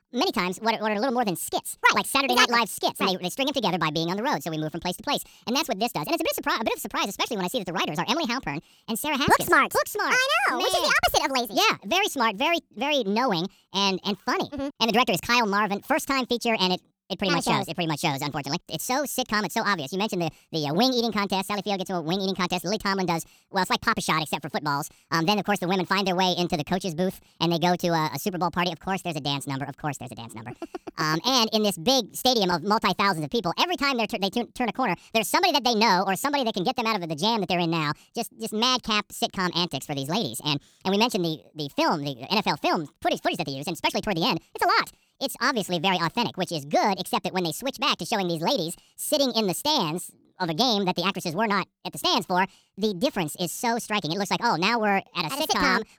Many times, what are a little more than skits? Right. Like Saturday exactly. Night Live skits. Right. And they, they string them together by being on the road. So we move from place to place. And that's what this does. And it's a bit of, surpri- a, bit of a surprise, especially when I see that the writers are Emily Halpern. And Sarah has book smart. Book smart. I know, Man. which is the opposite of lazy. Yeah, very smart, very very knowing, and and funny. Mm-hmm. And the director is Kyle Marvin, first time feature, and it it pretty Kinda much shows. shows. It pretty much shows. Unfortunately, it's so sitcom. It's so obvious. You mentioned the the uh, wing eating contest. Sally Field gets to a wing eating contest. Lily Tomlin does well. It's like Papa Shot, except for footballs. Um, then of course the women find their way into the coach's booth. And they go to a, a Super Bowl party. Of course, there's a dance number. Of course, there's a dance number. um, and in this big stadium of multi thousands of people, every time they're tur- they tu- turn a corner, there's somebody that they know or somebody that can get them out of the jam that they're in now. Just just madcap sitcom antics for these ladies. And and we mentioned the the film, the NFL film footage footage that they use, and especially toward the end, it's a lot. It's obviously very authentic, which is good, except that when they switch back to showing these ladies sitting in the stands of a game that the actresses were not at the stands for, the difference is so striking. It looks like, oh, now we're at a, at sitcom, a sitcom